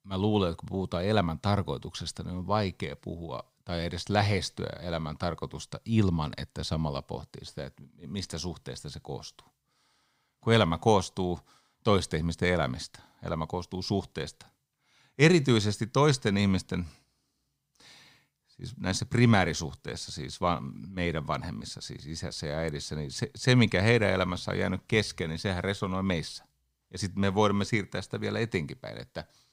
mä luulen, että kun puhutaan tarkoituksesta niin on vaikea puhua. Tai edes lähestyä elämän tarkoitusta ilman, että samalla pohtii sitä, että mistä suhteesta se koostuu. Kun elämä koostuu toisten ihmisten elämistä, elämä koostuu suhteesta. Erityisesti toisten ihmisten, siis näissä primäärisuhteissa, siis meidän vanhemmissa, siis isässä ja äidissä, niin se, se mikä heidän elämässään on jäänyt kesken, niin sehän resonoi meissä. Ja sitten me voimme siirtää sitä vielä etenkin päin. Että